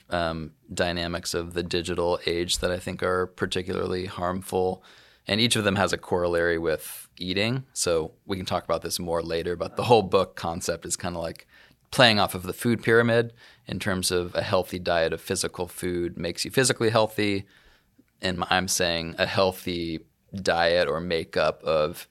um, dynamics of the digital age that I think are particularly harmful. And each of them has a corollary with eating. So, we can talk about this more later, but the whole book concept is kind of like playing off of the food pyramid in terms of a healthy diet of physical food makes you physically healthy. And I'm saying a healthy diet or makeup of